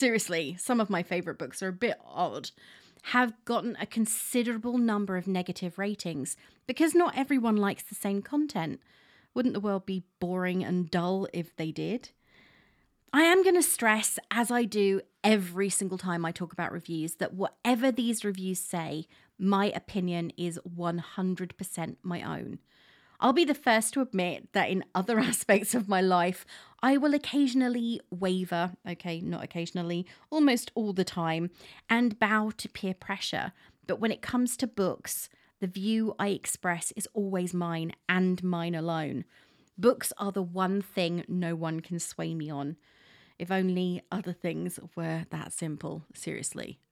some of my favourite books are a bit odd. Have gotten a considerable number of negative ratings because not everyone likes the same content. Wouldn't the world be boring and dull if they did? I am going to stress, as I do every single time I talk about reviews, that whatever these reviews say, my opinion is 100% my own. I'll be the first to admit that in other aspects of my life, I will occasionally waver, okay, not occasionally, almost all the time, and bow to peer pressure. But when it comes to books, the view I express is always mine and mine alone. Books are the one thing no one can sway me on. If only other things were that simple. Seriously,